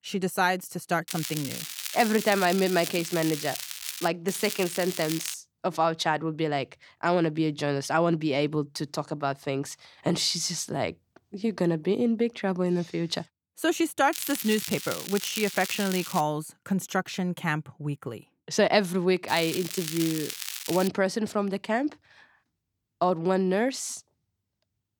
She decides to start something new. Every time I meet my case manager, like the second sentence of our chat would be like, "I want to be a journalist. I want to be able to talk about things." And she's just like, "You're gonna be in big trouble in the future." So she starts this newspaper, which she affectionately calls Construction Camp Weekly. So every week I interview one person from the camp, or one nurse,